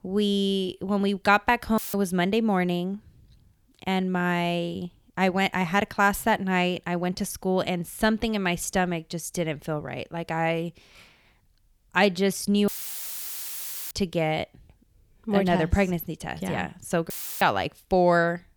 we when we got back home it was Monday morning, and my I went I had a class that night. I went to school and something in my stomach just didn't feel right. Like I I just knew to get More another tests. pregnancy test. Yeah. yeah. So girl, got like four